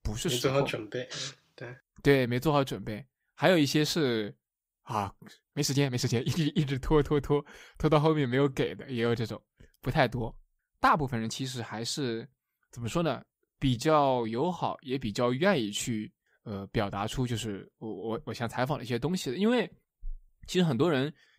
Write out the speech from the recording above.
不是时候，没做好准备，对对，没做好准备。还有一些是啊，没时间，没时间，一直一直拖拖拖，拖到后面没有给的也有这种，不太多。大部分人其实还是怎么说呢？比较友好，也比较愿意去呃表达出就是我我我想采访的一些东西的。因为其实很多人